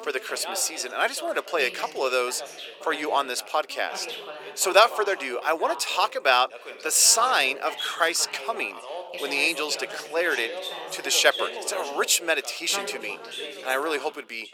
for the Christmas season. And I just wanted to play a couple of those for you on this podcast. So without further ado, I want to talk about the sign of Christ's coming when the angels declared it. To the shepherds, it's a rich meditation to me, and I really hope it'd be